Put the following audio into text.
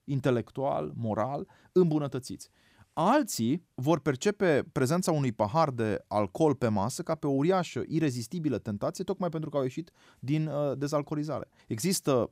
intelectual, moral, îmbunătățiți. Alții vor percepe prezența unui pahar de alcool pe masă ca pe o uriașă, irezistibilă tentație, tocmai pentru că au ieșit din uh, dezalcoolizare. Există